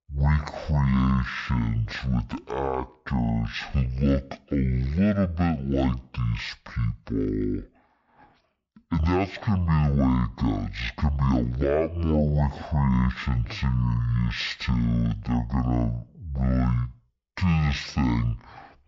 recreations with actors who look a little bit like these people. And that's going to be the way it goes. It's going to be a lot more recreations than you're used to. They're going to really do this thing,